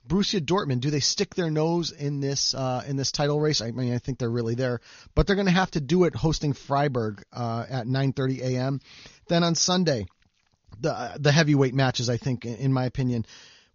Brucia Dortmund. Do they stick their nose in this uh, in this title race? I mean, I think they're really there, but they're going to have to do it hosting Freiburg uh, at 9:30 a.m. Then on Sunday, the the heavyweight matches. I think, in my opinion.